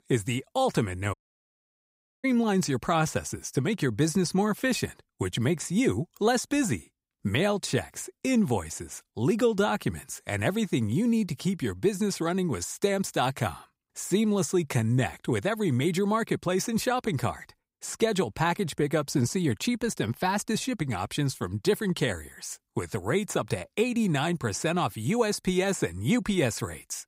is the ultimate no-brainer. streamlines your processes to make your business more efficient, which makes you less busy. Mail checks, invoices, legal documents, and everything you need to keep your business running with Stamps.com seamlessly connect with every major marketplace and shopping cart. Schedule package pickups and see your cheapest and fastest shipping options from different carriers with rates up to 89% off USPS and UPS rates.